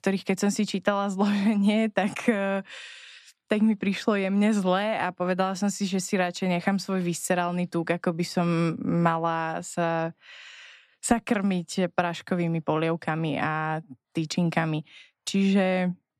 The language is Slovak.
keď som si čítala zloženie, tak, tak mi prišlo jemne zle. A povedala som si, že si radšej nechám svoj vycerálny túk, ako by som mala sa, sa krmiť práškovými polievkami a tyčinkami. Čiže,